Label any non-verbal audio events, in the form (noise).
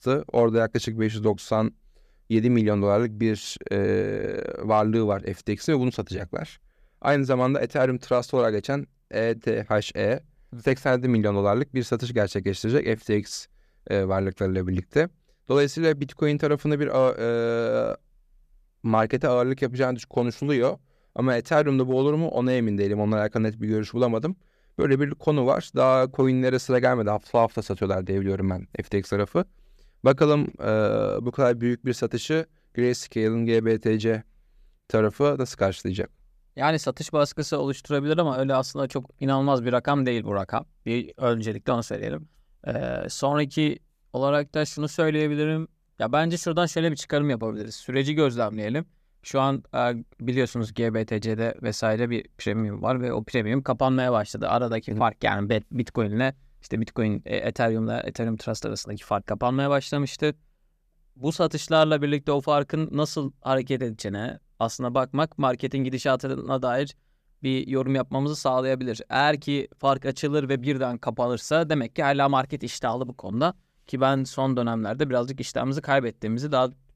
orada yaklaşık 597 milyon dolarlık bir e, varlığı var FTX'e ve bunu satacaklar. Aynı zamanda Ethereum Trust olarak geçen ETH'e 87 milyon dolarlık bir satış gerçekleştirecek FTX e, varlıklarıyla birlikte. Dolayısıyla Bitcoin tarafında bir e, markete ağırlık yapacağını düşün, konuşuluyor. Ama Ethereum'da bu olur mu ona emin değilim. Onlarla alakalı net bir görüş bulamadım. Böyle bir konu var. Daha coinlere sıra gelmedi. Hafta hafta satıyorlar diyebiliyorum ben FTX tarafı. Bakalım ee, bu kadar büyük bir satışı Grayscale'ın GBTC tarafı nasıl karşılayacak? Yani satış baskısı oluşturabilir ama öyle aslında çok inanılmaz bir rakam değil bu rakam. Bir öncelikle onu söyleyelim. Ee, sonraki olarak da şunu söyleyebilirim. Ya Bence şuradan şöyle bir çıkarım yapabiliriz. Süreci gözlemleyelim. Şu an biliyorsunuz GBTC'de vesaire bir premium var ve o premium kapanmaya başladı. Aradaki (laughs) fark yani bitcoin ile işte bitcoin ethereum ile ethereum trust arasındaki fark kapanmaya başlamıştı. Bu satışlarla birlikte o farkın nasıl hareket edeceğine aslında bakmak marketin gidişatına dair bir yorum yapmamızı sağlayabilir. Eğer ki fark açılır ve birden kapanırsa demek ki hala market iştahlı bu konuda. Ki ben son dönemlerde birazcık iştahımızı kaybettiğimizi daha